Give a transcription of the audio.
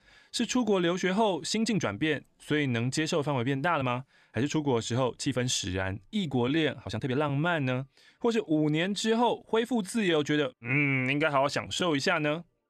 ？是出国留学后心境转变，所以能接受范围变大了吗？还是出国时候气氛使然，异国恋好像特别浪漫呢？或是五年之后恢复自由，觉得嗯应该好好享受一下呢